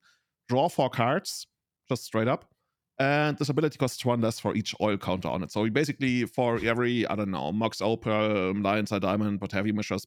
draw four cards, just straight up. And this ability costs one less for each oil counter on it. So basically, for every I don't know, Mox Opal, Lion's Eye Diamond, but heavy measures